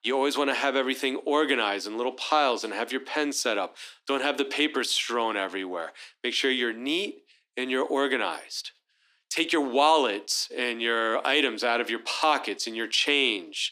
you always want to have everything organized in little piles and have your pens set up don't have the paper strewn everywhere make sure you're neat and you're organized take your wallets and your items out of your pockets and your change